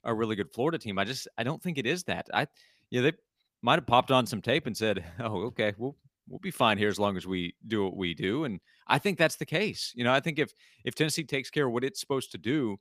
a really good Florida team. I just, I don't think it is that. I, yeah, you know, they might have popped on some tape and said, oh, okay, we'll, we'll be fine here as long as we do what we do. And I think that's the case. You know, I think if if Tennessee takes care of what it's supposed to do